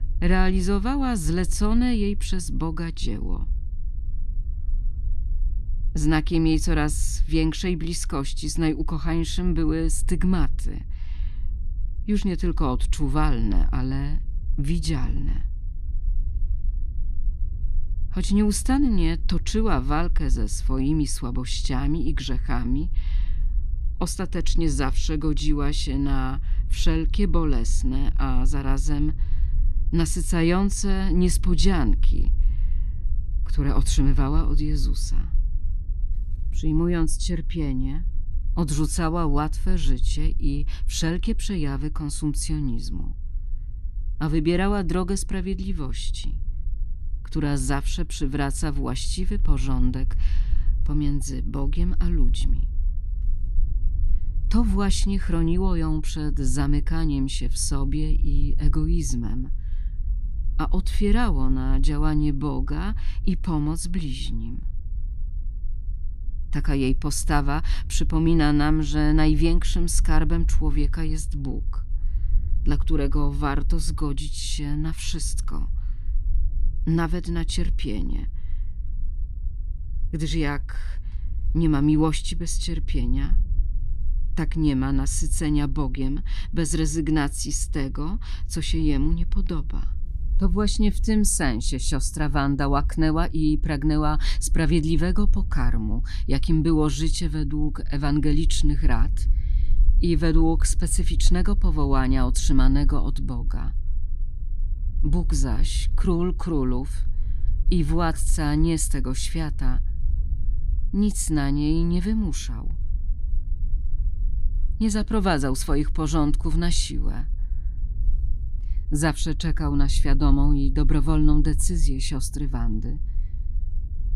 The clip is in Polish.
realizowała zlecone jej przez Boga dzieło. Znakiem jej coraz większej bliskości z najukochańszym były stygmaty, już nie tylko odczuwalne, ale widzialne. Choć nieustannie toczyła walkę ze swoimi słabościami i grzechami, ostatecznie zawsze godziła się na wszelkie bolesne, a zarazem nasycające niespodzianki, które otrzymywała od Jezusa. Przyjmując cierpienie, odrzucała łatwe życie i wszelkie przejawy konsumpcjonizmu, a wybierała drogę sprawiedliwości która zawsze przywraca właściwy porządek pomiędzy Bogiem a ludźmi. To właśnie chroniło ją przed zamykaniem się w sobie i egoizmem, a otwierało na działanie Boga i pomoc bliźnim. Taka jej postawa przypomina nam, że największym skarbem człowieka jest Bóg, dla którego warto zgodzić się na wszystko. Nawet na cierpienie, gdyż jak nie ma miłości bez cierpienia, tak nie ma nasycenia Bogiem, bez rezygnacji z tego, co się Jemu nie podoba. To właśnie w tym sensie siostra Wanda łaknęła i pragnęła sprawiedliwego pokarmu, jakim było życie według ewangelicznych rad i według specyficznego powołania otrzymanego od Boga. Bóg zaś, król królów i władca nie z tego świata, nic na niej nie wymuszał. Nie zaprowadzał swoich porządków na siłę. Zawsze czekał na świadomą i dobrowolną decyzję siostry Wandy.